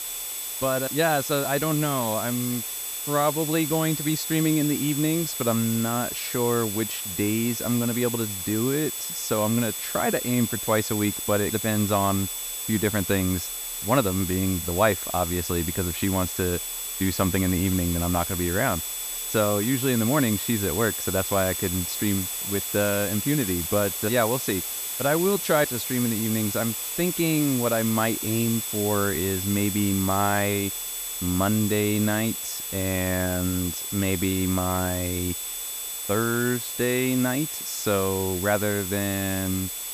But yeah, so I don't know. I'm probably going to be streaming in the evenings but I'm not sure which days I'm going to be able to do it so I'm going to try to aim for twice a week but it depends on a few different things one of them being the wife obviously because if she wants to do something in the evening then I'm not going to be around so usually in the morning she's at work so that's why I couldn't stream with the impunity but uh, yeah we'll see but I will try to stream in the evenings I'm thinking what I might aim for is maybe my Monday night and maybe my Thursday night. So rather than.